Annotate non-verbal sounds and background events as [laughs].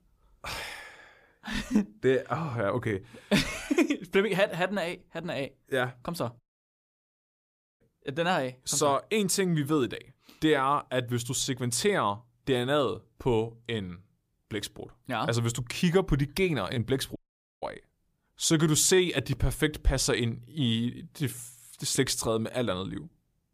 [laughs] det er... Oh ja, okay. [laughs] ha' den af, hat den af. Ja. Kom så. Ja, den er af. Kom Så en ting, vi ved i dag, det er, at hvis du sekventerer DNA på en blæksprut, ja. altså hvis du kigger på de gener, en blæksprut består af, så kan du se, at de perfekt passer ind i det f- de slægstræde med alt andet liv.